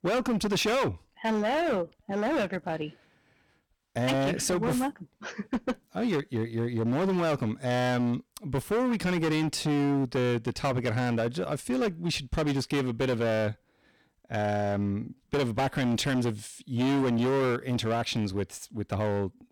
Welcome to the show. Hello, hello everybody. Uh, Thank you. So warm bef- welcome. oh, you're are you're, you're, you're more than welcome. Um, before we kind of get into the the topic at hand, I j- I feel like we should probably just give a bit of a um bit of a background in terms of you and your interactions with with the whole